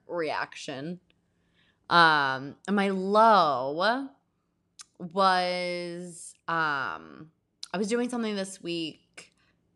reaction um and my low was um i was doing something this week